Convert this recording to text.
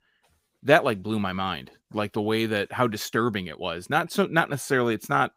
that like blew my mind. Like the way that how disturbing it was. Not so, not necessarily. It's not,